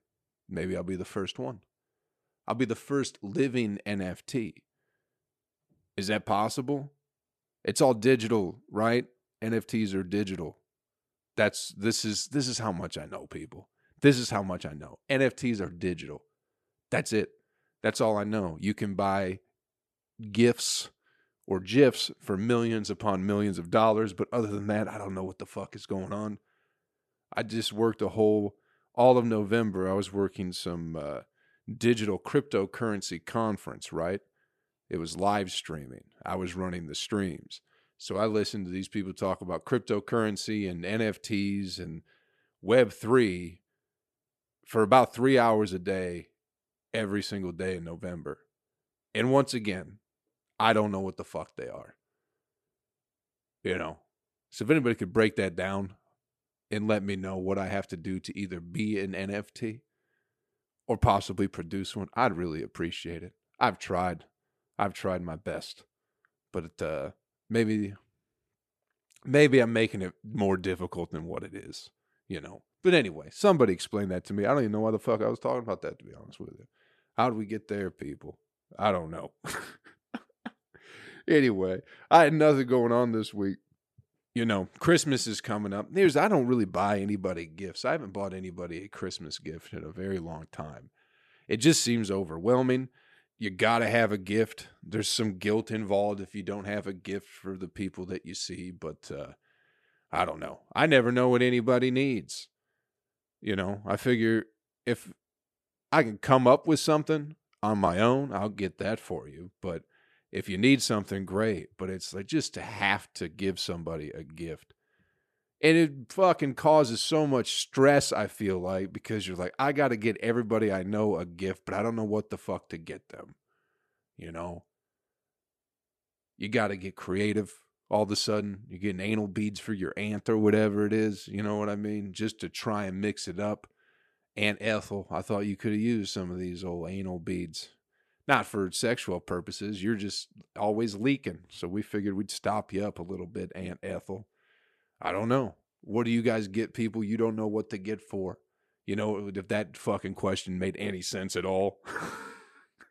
maybe I'll be the first one. I'll be the first living NFT. Is that possible? It's all digital, right? NFTs are digital. That's this is this is how much I know, people. This is how much I know. NFTs are digital. That's it. That's all I know. You can buy gifts or gifs for millions upon millions of dollars, but other than that, I don't know what the fuck is going on. I just worked a whole all of November. I was working some uh, digital cryptocurrency conference, right? It was live streaming. I was running the streams. So I listened to these people talk about cryptocurrency and NFTs and Web3 for about three hours a day, every single day in November. And once again, I don't know what the fuck they are. You know? So if anybody could break that down and let me know what I have to do to either be an NFT or possibly produce one, I'd really appreciate it. I've tried i've tried my best but uh, maybe maybe i'm making it more difficult than what it is you know but anyway somebody explained that to me i don't even know why the fuck i was talking about that to be honest with you how do we get there people i don't know. anyway i had nothing going on this week you know christmas is coming up There's, i don't really buy anybody gifts i haven't bought anybody a christmas gift in a very long time it just seems overwhelming. You got to have a gift. There's some guilt involved if you don't have a gift for the people that you see. But uh, I don't know. I never know what anybody needs. You know, I figure if I can come up with something on my own, I'll get that for you. But if you need something, great. But it's like just to have to give somebody a gift. And it fucking causes so much stress, I feel like, because you're like, I got to get everybody I know a gift, but I don't know what the fuck to get them. You know? You got to get creative. All of a sudden, you're getting anal beads for your aunt or whatever it is. You know what I mean? Just to try and mix it up. Aunt Ethel, I thought you could have used some of these old anal beads. Not for sexual purposes. You're just always leaking. So we figured we'd stop you up a little bit, Aunt Ethel. I don't know. What do you guys get people you don't know what to get for? You know if that fucking question made any sense at all.